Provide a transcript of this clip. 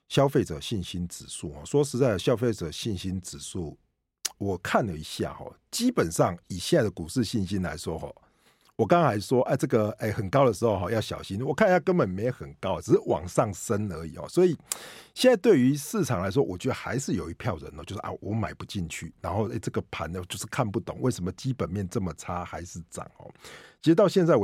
消费者信心指数哈，说实在，消费者信心指数我看了一下哈，基本上以现在的股市信心来说哈。我刚才还说，哎，这个哎很高的时候哈、哦、要小心。我看一下，根本没很高，只是往上升而已哦。所以现在对于市场来说，我觉得还是有一票人呢、哦，就是啊，我买不进去，然后哎，这个盘呢就是看不懂，为什么基本面这么差还是涨哦？其实到现在